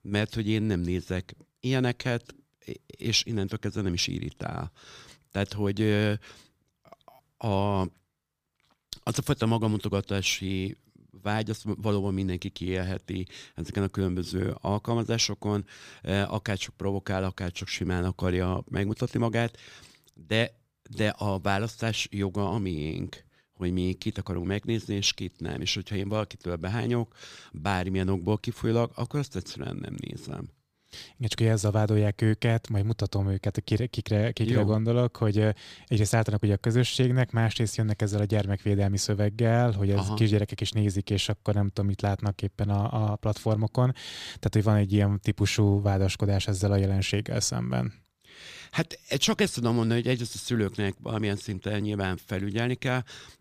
mert hogy én nem nézek ilyeneket, és innentől kezdve nem is irítál. Tehát, hogy a, az a fajta magamutogatási vágy, azt valóban mindenki kiélheti ezeken a különböző alkalmazásokon, akár csak provokál, akár csak simán akarja megmutatni magát, de, de a választás joga a miénk hogy mi kit akarunk megnézni, és kit nem. És hogyha én valakitől behányok, bármilyen okból kifújlak, akkor azt egyszerűen nem nézem. Én csak, hogy ezzel vádolják őket, majd mutatom őket, kikre, kikre, kikre gondolok, hogy egyrészt ugye a közösségnek, másrészt jönnek ezzel a gyermekvédelmi szöveggel, hogy ez Aha. kisgyerekek is nézik, és akkor nem tudom, mit látnak éppen a, a platformokon. Tehát, hogy van egy ilyen típusú vádaskodás ezzel a jelenséggel szemben. Hát csak ezt tudom mondani, hogy egyrészt a szülőknek valamilyen szinten nyilván felügyelni kell.